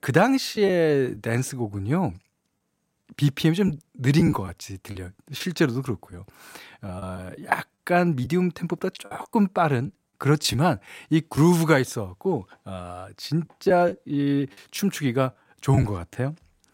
그 당시의 댄스 곡은요, BPM이 좀 느린 것 같이 들려 실제로도 그렇고요. 어, 약간 미디움 템포보다 조금 빠른, 그렇지만 이 그루브가 있어갖고, 어, 진짜 이 춤추기가 좋은 것 같아요.